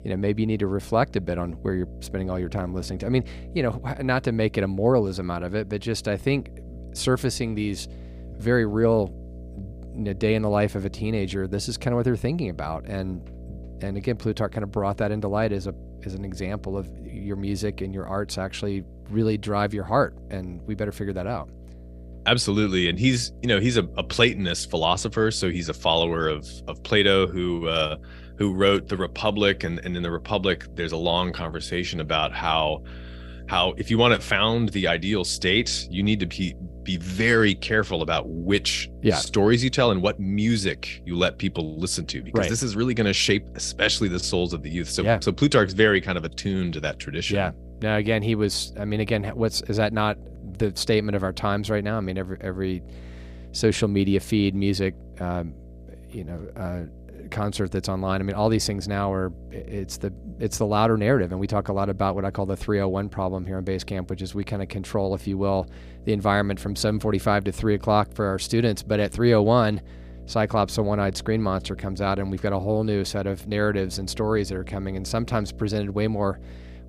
you know maybe you need to reflect a bit on where you're spending all your time listening to i mean you know not to make it a moralism out of it but just i think surfacing these very real you know, day in the life of a teenager this is kind of what they're thinking about and and again plutarch kind of brought that into light as a as an example of your music and your arts actually really drive your heart and we better figure that out absolutely and he's you know he's a, a platonist philosopher so he's a follower of of plato who uh, who wrote the republic and and in the republic there's a long conversation about how how if you want to found the ideal state you need to be be very careful about which yeah. stories you tell and what music you let people listen to because right. this is really going to shape especially the souls of the youth so yeah. so plutarch's very kind of attuned to that tradition yeah now again, he was. I mean, again, what's is that not the statement of our times right now? I mean, every every social media feed, music, um, you know, uh, concert that's online. I mean, all these things now are. It's the it's the louder narrative, and we talk a lot about what I call the three o one problem here in base camp, which is we kind of control, if you will, the environment from seven forty five to three o'clock for our students, but at three o one, Cyclops, a one eyed screen monster, comes out, and we've got a whole new set of narratives and stories that are coming, and sometimes presented way more